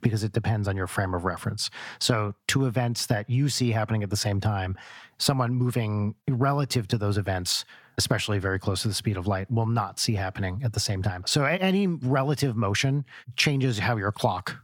because it depends on your frame of reference. So, two events that you see happening at the same time, someone moving relative to those events, especially very close to the speed of light, will not see happening at the same time. So, any relative motion changes how your clock